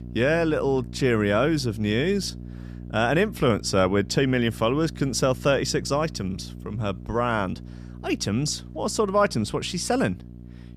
yeah little cheerios of news uh, an influencer with 2 million followers couldn't sell 36 items from her brand items what sort of items what's she selling